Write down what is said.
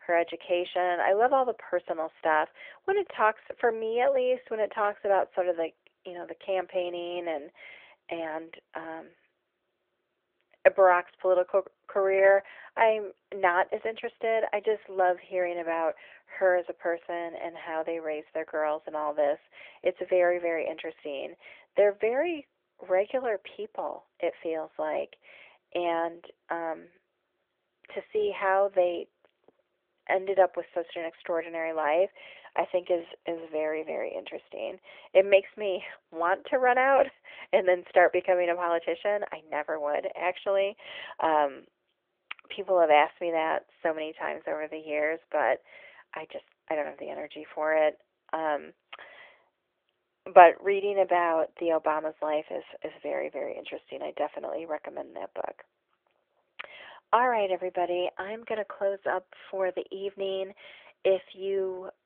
her education. I love all the personal stuff when it talks. For me, at least, when it talks about sort of the you know the campaigning and and um. Barack's political career I'm not as interested. I just love hearing about her as a person and how they raise their girls and all this. It's very very interesting. They're very regular people it feels like. And um to see how they ended up with such an extraordinary life i think is is very very interesting it makes me want to run out and then start becoming a politician i never would actually um people have asked me that so many times over the years but i just i don't have the energy for it um but reading about the obama's life is is very very interesting i definitely recommend that book all right, everybody, I'm going to close up for the evening. If you